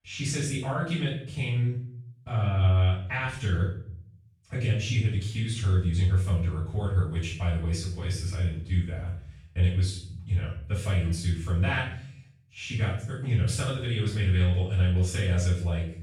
she says the argument came uh, after, again, she had accused her of using her phone to record her, which by the way, Sequoia says, I didn't do that. And it was, you know, the fight ensued from that. She got, you know, some of the video was made available. And I will say as of like,,